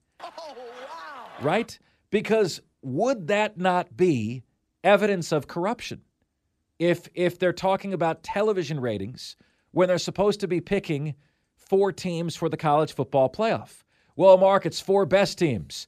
right because would that not be evidence of corruption if, if they're talking about television ratings when they're supposed to be picking four teams for the college football playoff? Well, Mark, it's four best teams.